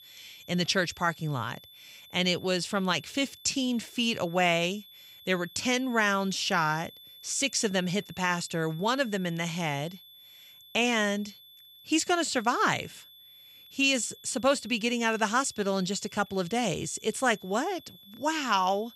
in the church parking lot, and it was from like fifteen feet away. There were ten rounds shot; six of them hit the pastor. One of them in the head. And he's going to survive. He is supposed to be getting out of the hospital in just a couple of days. It's like, what? Wow,